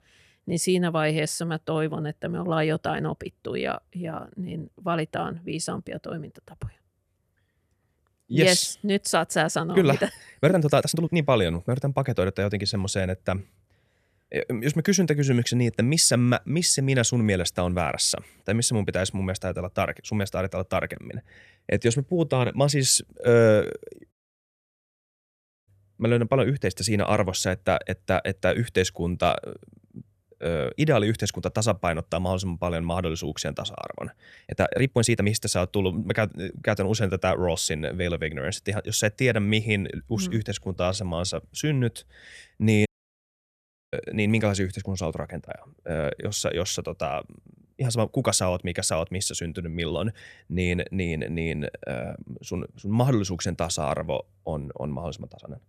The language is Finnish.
niin siinä vaiheessa mä toivon, että me ollaan jotain opittu ja, ja niin valitaan viisaampia toimintatapoja. Yes. yes nyt saat sä sanoa. Kyllä. Mitä? Mä yritän, tota, tässä on tullut niin paljon, mutta mä yritän paketoida tai jotenkin semmoiseen, että jos mä kysyn niin, että missä, mä, missä, minä sun mielestä on väärässä? Tai missä mun pitäisi mun mielestä ajatella, tarkemm, sun mielestä ajatella tarkemmin? Että jos me puhutaan, mä siis ö, mä löydän paljon yhteistä siinä arvossa, että, että, että yhteiskunta, ö, ideaali yhteiskunta tasapainottaa mahdollisimman paljon mahdollisuuksien tasa-arvon. Että riippuen siitä, mistä sä oot tullut, mä käytän, käytän usein tätä Rossin Veil of Ignorance, että ihan, jos sä et tiedä, mihin hmm. yhteiskunta-asemaansa synnyt, niin, niin, minkälaisen yhteiskunnan sä oot rakentaja, ö, jossa, jossa tota, ihan sama, kuka sä oot, mikä sä oot, missä syntynyt, milloin, niin, niin, niin sun, sun mahdollisuuksien tasa-arvo on, on mahdollisimman tasainen.